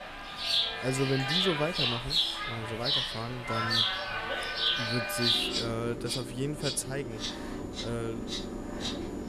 Also wenn die so weitermachen, so weiterfahren, dann wird sich äh, das auf jeden Fall zeigen,